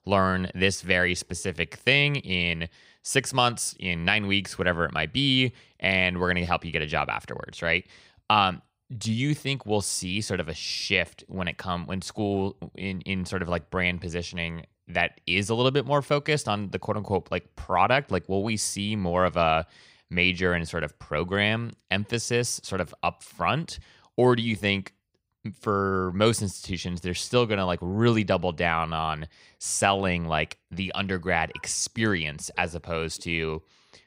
learn this very specific thing in six months, in nine weeks, whatever it might be. And we're gonna help you get a job afterwards, right? Um, do you think we'll see sort of a shift when it come when school in, in sort of like brand positioning that is a little bit more focused on the quote unquote like product like will we see more of a major and sort of program emphasis sort of up front or do you think for most institutions they're still gonna like really double down on selling like the undergrad experience as opposed to